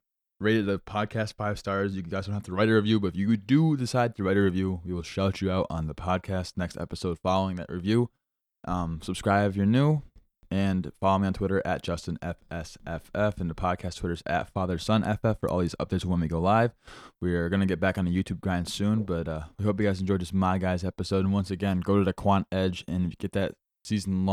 rated the podcast five stars, you guys don't have to write a review. But if you do decide to write a review, we will shout you out on the podcast next episode following that review. Um, subscribe if you're new. And follow me on Twitter at JustinFSFF. and the podcast Twitter's at FF for all these updates when we go live. We are gonna get back on the YouTube grind soon. But uh we hope you guys enjoyed this my guys episode. And once again, go to the Quant Edge and get that season